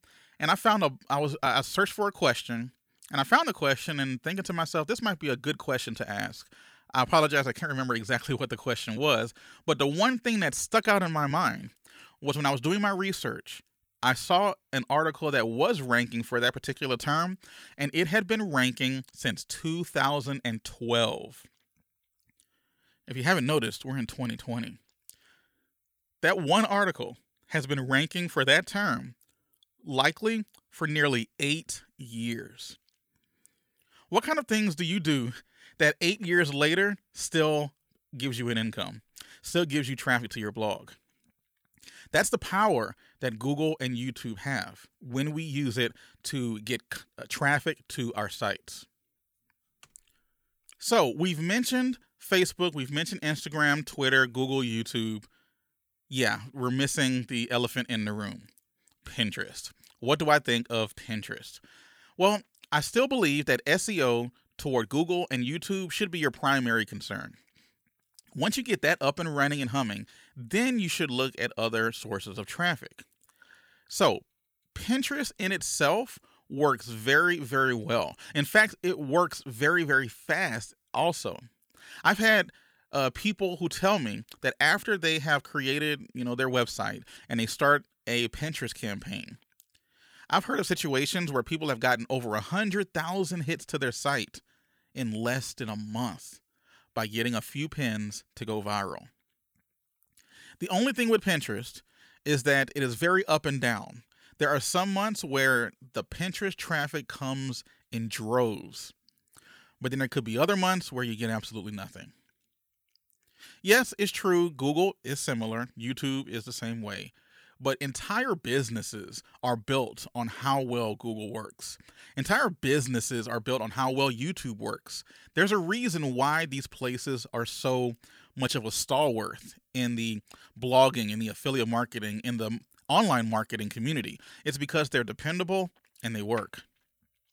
and I found a I was I searched for a question, and I found the question, and thinking to myself, this might be a good question to ask. I apologize, I can't remember exactly what the question was, but the one thing that stuck out in my mind was when I was doing my research, I saw an article that was ranking for that particular term, and it had been ranking since 2012. If you haven't noticed, we're in 2020. That one article has been ranking for that term likely for nearly eight years. What kind of things do you do? That eight years later still gives you an income, still gives you traffic to your blog. That's the power that Google and YouTube have when we use it to get traffic to our sites. So we've mentioned Facebook, we've mentioned Instagram, Twitter, Google, YouTube. Yeah, we're missing the elephant in the room Pinterest. What do I think of Pinterest? Well, I still believe that SEO. Toward Google and YouTube should be your primary concern. Once you get that up and running and humming, then you should look at other sources of traffic. So, Pinterest in itself works very, very well. In fact, it works very, very fast. Also, I've had uh, people who tell me that after they have created, you know, their website and they start a Pinterest campaign, I've heard of situations where people have gotten over hundred thousand hits to their site. In less than a month, by getting a few pins to go viral. The only thing with Pinterest is that it is very up and down. There are some months where the Pinterest traffic comes in droves, but then there could be other months where you get absolutely nothing. Yes, it's true, Google is similar, YouTube is the same way but entire businesses are built on how well google works entire businesses are built on how well youtube works there's a reason why these places are so much of a stalwart in the blogging in the affiliate marketing in the online marketing community it's because they're dependable and they work